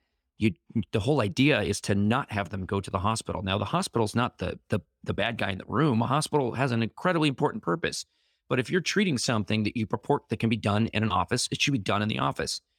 You, the whole idea is to not have them go to the hospital. Now the hospital's not the, the, the bad guy in the room. A hospital has an incredibly important purpose. but if you're treating something that you purport that can be done in an office, it should be done in the office.